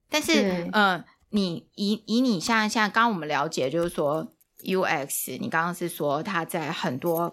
但是，嗯，你以以你像像刚刚我们了解，就是说 UX，你刚刚是说它在很多